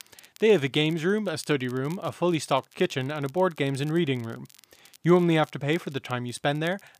They have a games room, a study room, a fully stocked kitchen, and a board games and reading room. You only have to pay for the time you spend there,